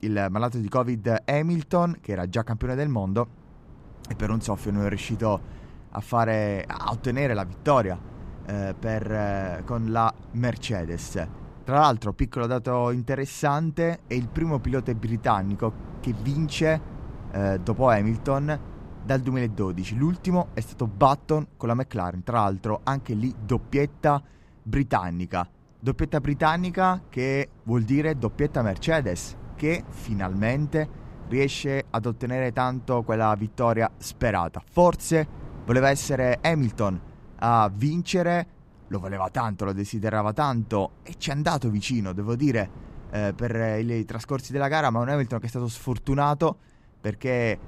il malato di Covid Hamilton, che era già campione del mondo, e per un soffio. Non è riuscito a fare a ottenere la vittoria eh, per, eh, con la Mercedes. Tra l'altro, piccolo dato interessante: è il primo pilota britannico che vince eh, dopo Hamilton dal 2012 l'ultimo è stato Button con la McLaren tra l'altro anche lì doppietta britannica doppietta britannica che vuol dire doppietta Mercedes che finalmente riesce ad ottenere tanto quella vittoria sperata forse voleva essere Hamilton a vincere lo voleva tanto lo desiderava tanto e ci è andato vicino devo dire eh, per i trascorsi della gara ma un Hamilton che è stato sfortunato perché